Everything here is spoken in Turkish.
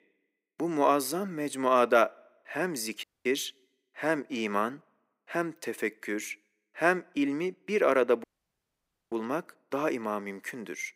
bu muazzam mecmuada hem zikir, hem iman, hem tefekkür, hem ilmi bir arada bulmak daha daima mümkündür.